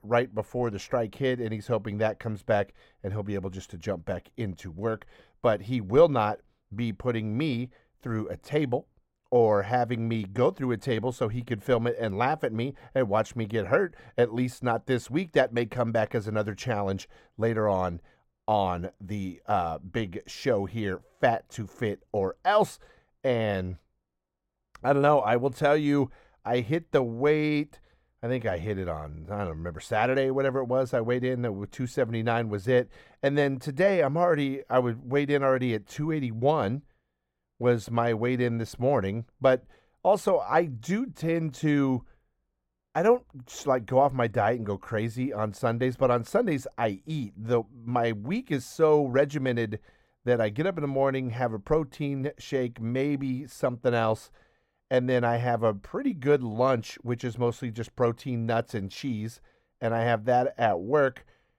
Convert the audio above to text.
right before the strike hit and he's hoping that comes back and he'll be able just to jump back into work but he will not be putting me through a table or having me go through a table so he could film it and laugh at me and watch me get hurt at least not this week that may come back as another challenge later on on the uh big show here fat to fit or else and I don't know I will tell you I hit the weight I think I hit it on I don't remember Saturday whatever it was I weighed in was 279 was it and then today I'm already I would weigh in already at 281 was my weight in this morning but also I do tend to I don't just like go off my diet and go crazy on Sundays but on Sundays I eat the my week is so regimented that I get up in the morning have a protein shake maybe something else and then i have a pretty good lunch which is mostly just protein nuts and cheese and i have that at work